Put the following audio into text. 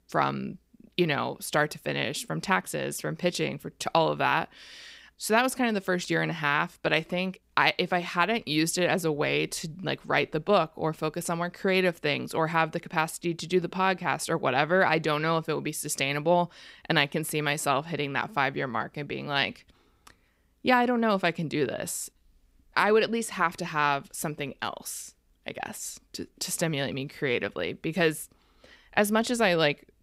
from, you know, start to finish, from taxes, from pitching, for to all of that. So that was kind of the first year and a half, but I think I, if I hadn't used it as a way to like write the book or focus on more creative things or have the capacity to do the podcast or whatever, I don't know if it would be sustainable. And I can see myself hitting that five year mark and being like, yeah, I don't know if I can do this. I would at least have to have something else, I guess, to, to stimulate me creatively. Because as much as I like